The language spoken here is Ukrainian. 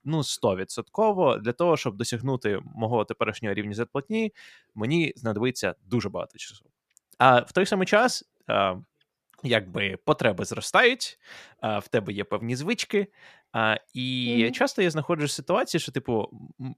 ну стовідсотково для того, щоб досягнути мого теперішнього рівня зарплатні, мені знадобиться дуже багато часу. А в той самий час, якби потреби зростають, в тебе є певні звички. А, і mm-hmm. часто я знаходжу ситуації, що типу,